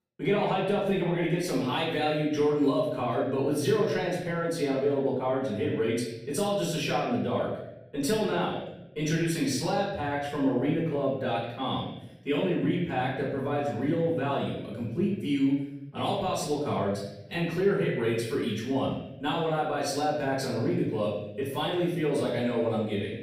We get all hyped up thinking we're going to get some high value Jordan Love card, but with zero transparency on available cards and hit rates, it's all just a shot in the dark. Until now, introducing slab packs from arenaclub.com, the only repack that provides real value, a complete view on all possible cards and clear hit rates for each one. Now when I buy slab packs on Arena Club, it finally feels like I know what I'm getting.